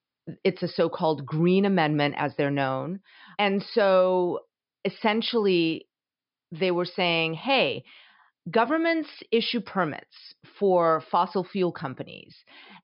It's a so called Green Amendment, as they're known. And so essentially, they were saying, hey, governments issue permits for fossil fuel companies.